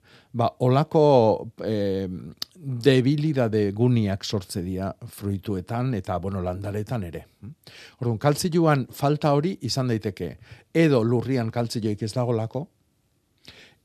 ba, olako e, debilidade guniak sortzedia fruituetan eta, bueno, landaretan ere. Orduan, kaltzioan falta hori izan daiteke, edo lurrian kaltzioik ez dago lako,